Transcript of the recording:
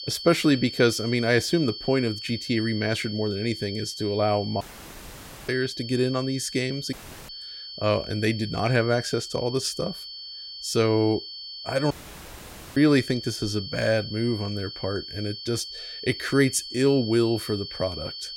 especially because I mean, I assume the point of GTA remastered more than anything is to allow modern players to get in on these games again, uh, and they did not have access to all this stuff. So I don't really think this is a bad move on their part and it just it creates ill will for the product